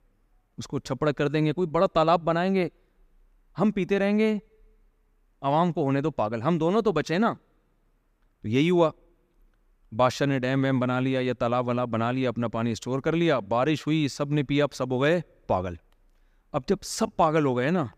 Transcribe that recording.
اس کو چھپڑ کر دیں گے کوئی بڑا تالاب بنائیں گے ہم پیتے رہیں گے عوام کو ہونے دو پاگل ہم دونوں تو بچے نا تو یہی ہوا بادشاہ نے ڈیم ویم بنا لیا یا تالاب ولاب بنا لیا اپنا پانی اسٹور کر لیا بارش ہوئی سب نے پیا اب سب ہو گئے پاگل اب جب سب پاگل ہو گئے نا